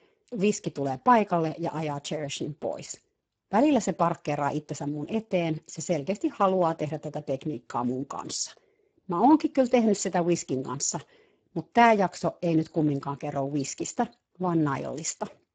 viski tulee paikalle ja ajaa Cherishin pois. Välillä se parkkeeraa itsensä mun eteen, se selkeästi haluaa tehdä tätä tekniikkaa mun kanssa. Mä oonkin kyllä tehnyt sitä viskin kanssa, mutta tämä jakso ei nyt kumminkaan kerro viskistä, vaan Nailista.